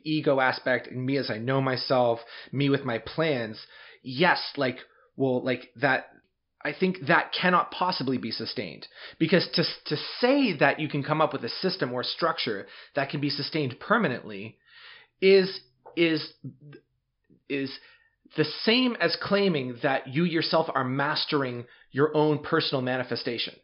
ego aspect and me as I know myself, me with my plans yes like well like that i think that cannot possibly be sustained because to to say that you can come up with a system or a structure that can be sustained permanently is is is the same as claiming that you yourself are mastering your own personal manifestation